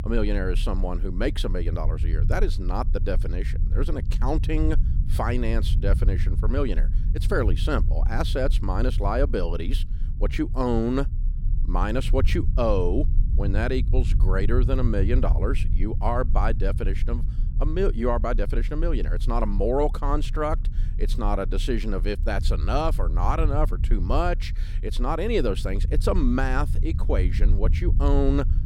a millionaire is someone who makes a million dollars a year. That is not the definition. There's an accounting finance definition for millionaire, it's fairly simple assets minus liabilities, what you own minus what you owe. When that equals greater than a million dollars, you are by definition of a mil- you are by definition a millionaire. It's not a moral construct. It's not a decision of if that's enough or not enough or too much. It's not any of those things. It's a math equation: what you own